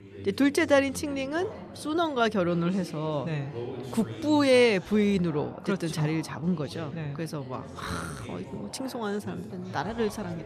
이제 둘째 달인 칭링은 순원과 결혼을 해서 네. 국부의 부인으로 어쨌든 그렇죠. 자리를 잡은 거죠. 네. 그래서 막, 하, 칭송하는 사람들은 나라를